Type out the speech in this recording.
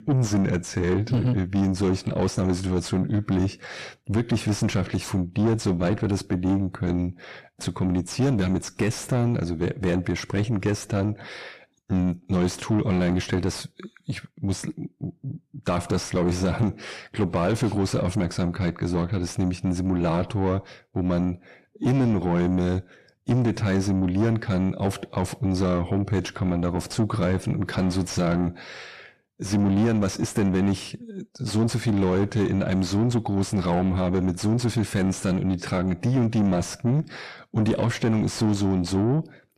Unsinn erzählt, mhm. wie in solchen Ausnahmesituationen üblich, wirklich wissenschaftlich fundiert, soweit wir das belegen können, zu kommunizieren. Wir haben jetzt gestern, also während wir sprechen gestern, ein neues Tool online gestellt, das, ich muss, darf das, glaube ich, sagen, global für große Aufmerksamkeit gesorgt hat. Das ist nämlich ein Simulator, wo man Innenräume im Detail simulieren kann. Auf, auf unserer Homepage kann man darauf zugreifen und kann sozusagen simulieren, was ist denn, wenn ich so und so viele Leute in einem so und so großen Raum habe mit so und so vielen Fenstern und die tragen die und die Masken und die Aufstellung ist so, so und so.